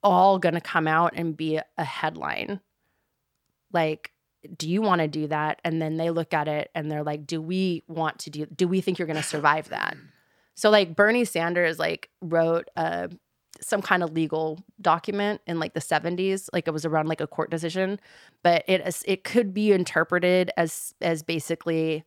all going to come out and be a headline like do you want to do that and then they look at it and they're like do we want to do do we think you're going to survive that so like bernie sanders like wrote a, some kind of legal document in like the 70s like it was around like a court decision but it it could be interpreted as as basically